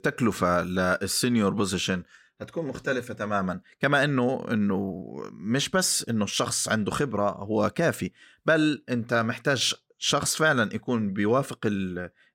للسينيور بوزيشن هتكون مختلفة تماما كما أنه إنه مش بس أنه الشخص عنده خبرة هو كافي بل أنت محتاج شخص فعلا يكون بيوافق